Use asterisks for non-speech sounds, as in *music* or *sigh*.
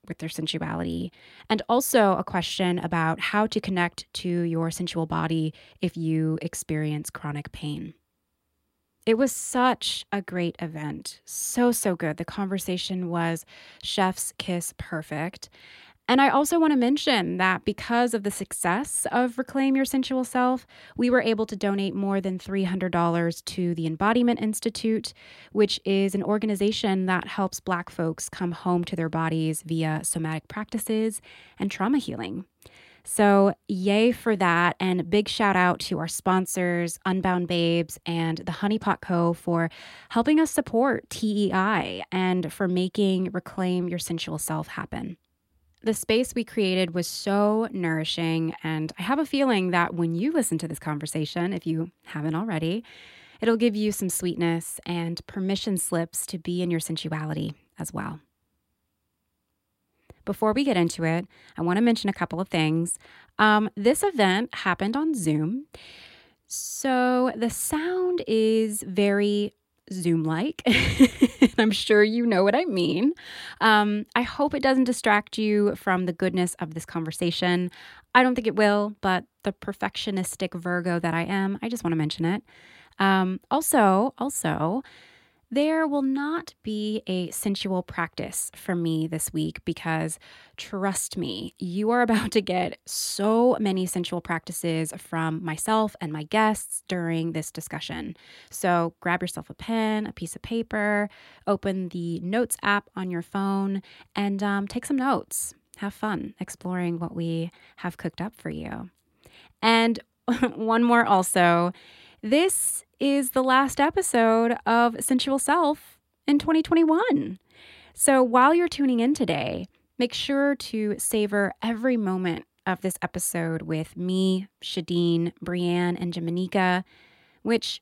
with their sensuality. And also a question about how to connect to your sensual body if you experience chronic pain. It was such a great event. So, so good. The conversation was chef's kiss perfect. And I also want to mention that because of the success of Reclaim Your Sensual Self, we were able to donate more than $300 to the Embodiment Institute, which is an organization that helps Black folks come home to their bodies via somatic practices and trauma healing. So, yay for that. And big shout out to our sponsors, Unbound Babes and the Honeypot Co. for helping us support TEI and for making Reclaim Your Sensual Self happen. The space we created was so nourishing. And I have a feeling that when you listen to this conversation, if you haven't already, it'll give you some sweetness and permission slips to be in your sensuality as well. Before we get into it, I want to mention a couple of things. Um, this event happened on Zoom. So the sound is very. Zoom like. *laughs* I'm sure you know what I mean. Um, I hope it doesn't distract you from the goodness of this conversation. I don't think it will, but the perfectionistic Virgo that I am, I just want to mention it. Um, Also, also, there will not be a sensual practice for me this week because, trust me, you are about to get so many sensual practices from myself and my guests during this discussion. So, grab yourself a pen, a piece of paper, open the notes app on your phone, and um, take some notes. Have fun exploring what we have cooked up for you. And *laughs* one more, also this is the last episode of sensual self in 2021 so while you're tuning in today make sure to savor every moment of this episode with me Shadeen, brienne and jaminica which